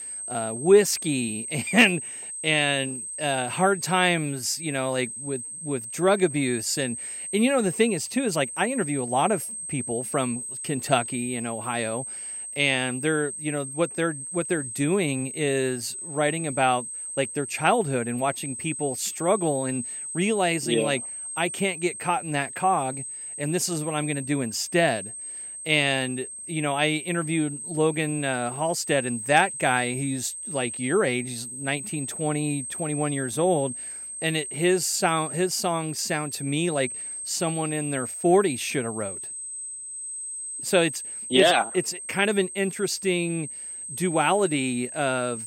uh, whiskey and and uh, hard times you know like with with drug abuse and and you know the thing is too is like i interview a lot of people from kentucky and ohio and, they're, you know, what they're, what they're doing is writing about, like, their childhood and watching people struggle and realizing, yeah. like, I can't get caught in that cog, and this is what I'm going to do instead. And, you know, I interviewed Logan uh, Halstead, and that guy, he's, like, your age. He's 19, 20, 21 years old. And it, his, his songs sound to me like someone in their 40s should have wrote so it's, yeah. it's, it's kind of an interesting duality of